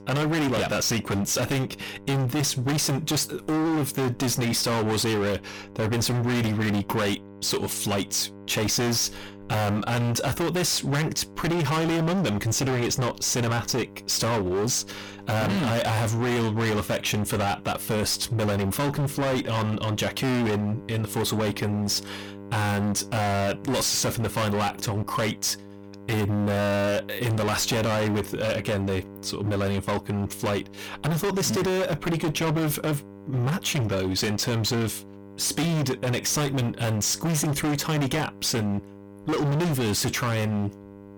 and I really like yep. that sequence. I think in this recent, just all of the Disney Star Wars era, there have been some really, really great sort of flight chases. Um, and I thought this ranked pretty highly among them, considering it's not cinematic Star Wars. Um, mm. I, I have real, real affection for that, that first Millennium Falcon flight on, on Jakku in, in The Force Awakens. And uh, lots of stuff in the final act on Crate in uh, in The Last Jedi, with uh, again the sort of Millennium Falcon flight. And I thought this mm. did a, a pretty good job of, of matching those in terms of speed and excitement and squeezing through tiny gaps and little maneuvers to try and